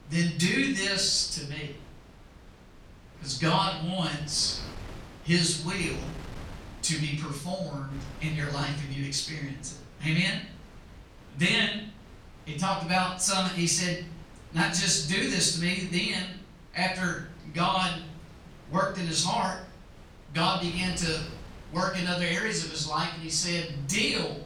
Then do this to me. Because God wants His will to be performed in your life and you experience it. Amen? Then He talked about some, He said, not just do this to me, then after God. Worked in his heart, God began to work in other areas of his life, and he said, Deal